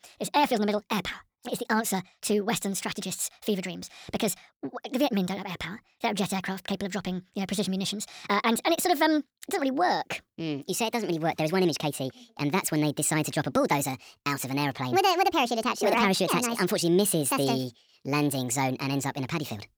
is airfield in the middle, air power. It's the answer to Western strategists' fever dreams. Because... The Viet Minh don't have air power. They have jet aircraft capable of dropping, you know, precision munitions, uh, and and it sort of um, it doesn't really work. Mm. You say it doesn't really work. There is one image, Katie, and that's when they decide to drop a bulldozer out of an aeroplane with a, with a parachute attached to sure, it. With a right? parachute attached, yeah, nice. unfortunately, misses Festive. the landing zone and ends up in a paddy field